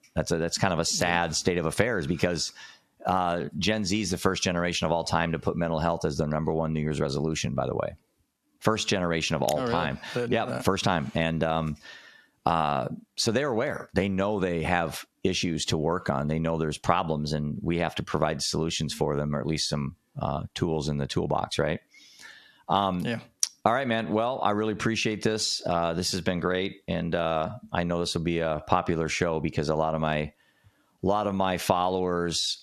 That's a, that's kind of a sad yeah. state of affairs because uh, Gen Z is the first generation of all time to put mental health as their number one new year's resolution by the way. First generation of all oh, really? time. Yep, first time. And um, uh, so they're aware. They know they have Issues to work on. They know there's problems, and we have to provide solutions for them, or at least some uh, tools in the toolbox. Right? Um, yeah. All right, man. Well, I really appreciate this. Uh, this has been great, and uh, I know this will be a popular show because a lot of my a lot of my followers